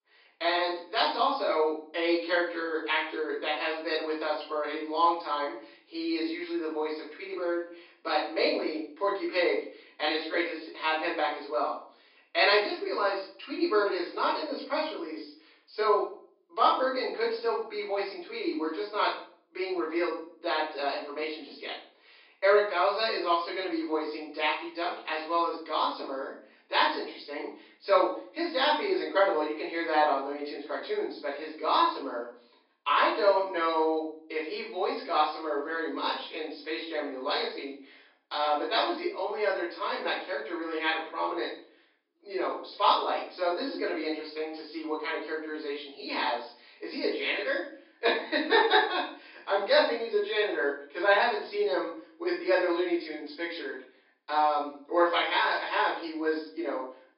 and that's also a character actor that has been with us for a long time. He is usually the voice of Tweety Bird, but mainly Porky Pig and it's great to have him back as well and i just realized tweety bird is not in this press release so bob bergen could still be voicing tweety we're just not being revealed that uh, information just yet eric bowza is also going to be voicing daffy duck as well as gossamer that's interesting so his daffy is incredible you can hear that on looney tunes cartoons but his gossamer i don't know if he voiced gossamer very much in space jam and new legacy uh, but that was the only other time that character really had a prominent you know spotlight so this is going to be interesting to see what kind of characterization he has is he a janitor i'm guessing he's a janitor cuz i haven't seen him with the other looney tunes pictured um or if i have have he was you know